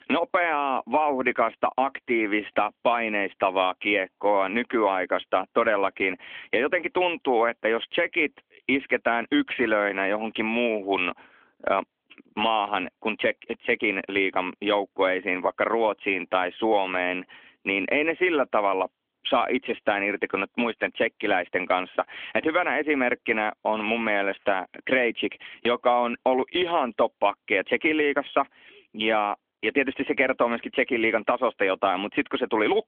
Nopeaa, vauhdikasta, aktiivista, paineistavaa kiekkoa. Nykyään todellakin. Ja jotenkin tuntuu, että jos tsekit isketään yksilöinä johonkin muuhun ö, maahan kuin tsek- tsekin liikan joukkueisiin, vaikka Ruotsiin tai Suomeen, niin ei ne sillä tavalla saa itsestään irti kuin muisten tsekkiläisten kanssa. Et hyvänä esimerkkinä on mun mielestä Krejcik, joka on ollut ihan toppakkeja tsekin liikassa ja ja tietysti se kertoo myöskin Tsekin liigan tasosta jotain, mutta sitten kun se tuli